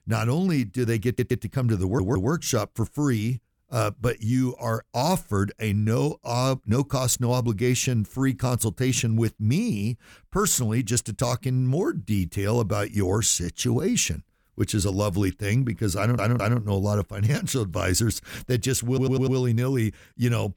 not only do they get to come to the workshop for free, uh, but you are offered a no, uh, no cost, no obligation, free consultation with me personally just to talk in more detail about your situation which is a lovely thing because i don't know a lot of financial advisors that just willy-nilly you know